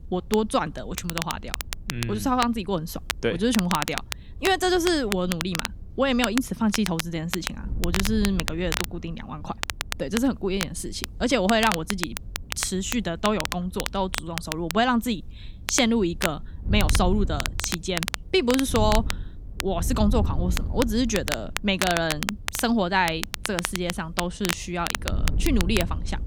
我多赚的我全部都花掉，嗯，我就是要让自己过很爽，对，我就是全部花掉，因为这就是我的努力嘛，我也没有因此放弃投资这件事情啊，我就是每个月都固定两万块，对，这是很固定的事情，而且我会让我自己。持续的都有工作，都有主动收入，我不会让自己陷入一个没有收入的期间，并不是说我是工作狂或什么，我只是觉得每个人生活在这个世界上都是需要一个去努力的方向